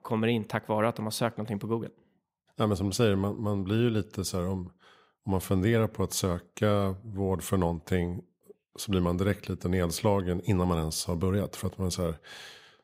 kommer in tack vare att de har sökt någonting på Google. Ja, men Som du säger, man, man blir ju lite så här om, om man funderar på att söka vård för någonting. Så blir man direkt lite nedslagen innan man ens har börjat. För att man så här,